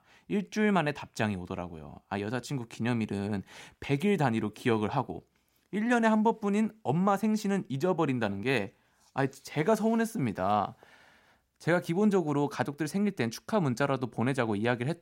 일주일 만에 답장이 오더라고요. 아, 여자친구 기념일은 100일 단위로 기억을 하고, 1년에 한 번뿐인 엄마 생신은 잊어버린다는 게, 아, 제가 서운했습니다. 제가 기본적으로 가족들 생일 때 축하 문자라도 보내자고 이야기를